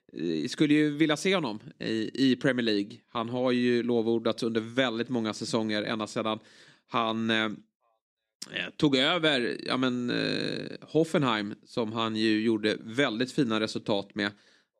skulle ju vilja se honom i Premier League. Han har ju lovordats under väldigt många säsonger ända sedan han Tog över, ja men eh, Hoffenheim som han ju gjorde väldigt fina resultat med.